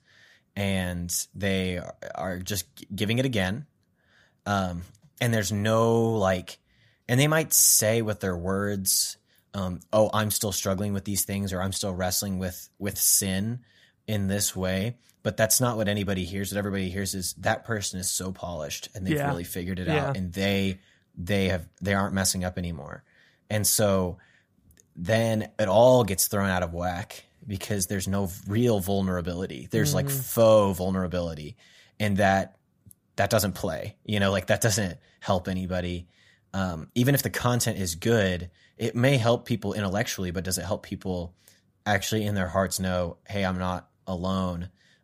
and they are just giving it again, um and there is no like, and they might say with their words, um, "Oh, I am still struggling with these things," or "I am still wrestling with with sin in this way." But that's not what anybody hears. What everybody hears is that person is so polished, and they've yeah. really figured it yeah. out, and they they have they aren't messing up anymore, and so then it all gets thrown out of whack because there's no real vulnerability there's mm-hmm. like faux vulnerability and that that doesn't play you know like that doesn't help anybody um even if the content is good it may help people intellectually but does it help people actually in their hearts know hey i'm not alone